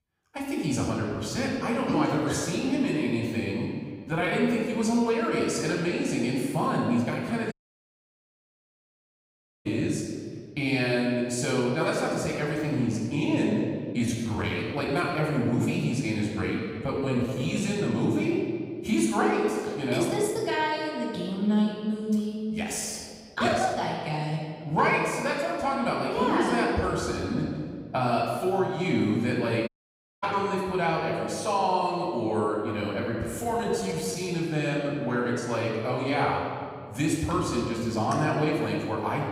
I think he's 100%. I don't know, I've ever seen him in anything that i didn't think he was hilarious and amazing and fun and he's got kind of this his and so now that's not to say everything he's in is great like not every movie he's in is great but when he's in the movie he's great you know is this the guy in the game night movie yes i yes. love that guy right so that's what i'm talking about like yeah. who is that person uh, for you that like album they've put out, every song, or you know every performance you've seen of them, where it's like, oh yeah, this person just is on that wavelength where I